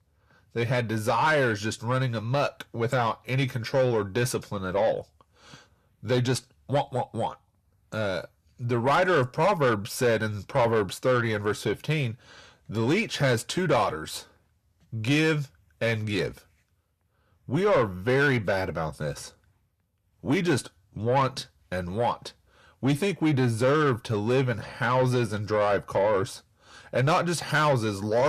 they had desires just running amuck without any control or discipline at all. they just want, want, want. Uh, the writer of proverbs said in proverbs 30 and verse 15, the leech has two daughters. give. And give. We are very bad about this. We just want and want. We think we deserve to live in houses and drive cars. And not just houses,